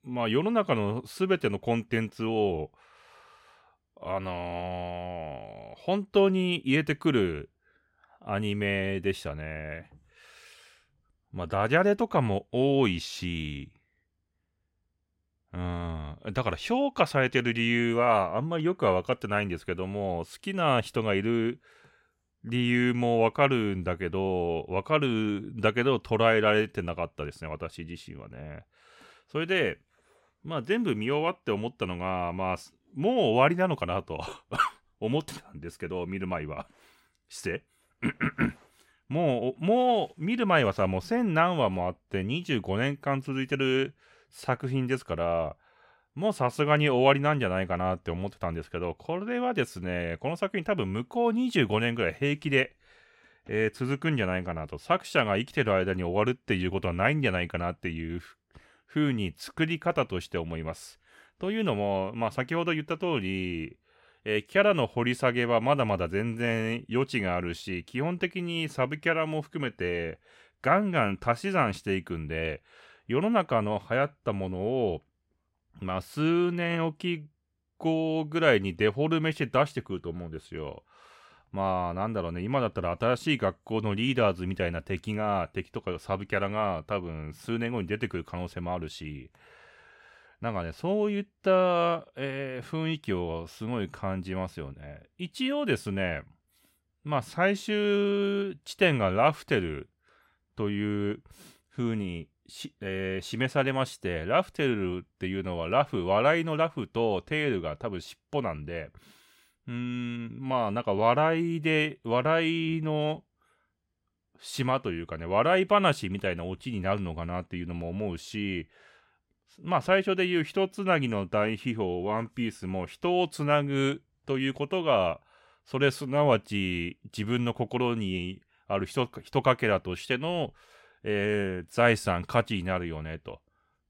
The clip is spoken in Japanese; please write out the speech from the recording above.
まあ世の中の全てのコンテンツを、あのー、本当に入れてくる、アニメでした、ね、まあダジャレとかも多いしうんだから評価されてる理由はあんまりよくは分かってないんですけども好きな人がいる理由も分かるんだけど分かるんだけど捉えられてなかったですね私自身はねそれでまあ全部見終わって思ったのがまあもう終わりなのかなと思ってたんですけど見る前は姿勢 もうもう見る前はさもう千何話もあって25年間続いてる作品ですからもうさすがに終わりなんじゃないかなって思ってたんですけどこれはですねこの作品多分向こう25年ぐらい平気で、えー、続くんじゃないかなと作者が生きてる間に終わるっていうことはないんじゃないかなっていうふうに作り方として思います。というのもまあ先ほど言った通りえー、キャラの掘り下げはまだまだ全然余地があるし、基本的にサブキャラも含めて、ガンガン足し算していくんで、世の中の流行ったものを、まあ数年おき後ぐらいにデフォルメして出してくると思うんですよ。まあなんだろうね、今だったら新しい学校のリーダーズみたいな敵が、敵とかサブキャラが多分数年後に出てくる可能性もあるし、なんかね、そういった、えー、雰囲気をすごい感じますよね。一応ですね、まあ最終地点がラフテルというふうに、えー、示されまして、ラフテルっていうのはラフ、笑いのラフとテールが多分尻尾なんで、うん、まあなんか笑いで、笑いの島というかね、笑い話みたいなオチになるのかなっていうのも思うし、まあ最初で言う人つなぎの大秘宝、ワンピースも人をつなぐということが、それすなわち自分の心にある人か,かけらとしての、えー、財産、価値になるよねと